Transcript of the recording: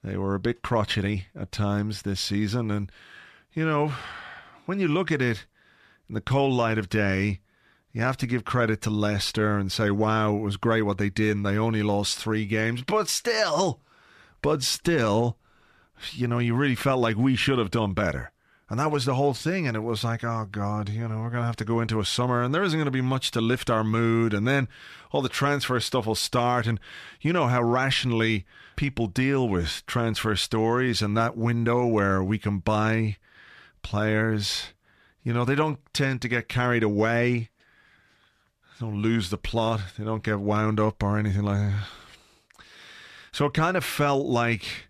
...they were a bit crotchety... ...at times this season... ...and... ...you know... ...when you look at it... ...in the cold light of day... You have to give credit to Leicester and say wow it was great what they did and they only lost 3 games but still but still you know you really felt like we should have done better and that was the whole thing and it was like oh god you know we're going to have to go into a summer and there isn't going to be much to lift our mood and then all the transfer stuff will start and you know how rationally people deal with transfer stories and that window where we can buy players you know they don't tend to get carried away don't lose the plot. They don't get wound up or anything like that. So it kind of felt like,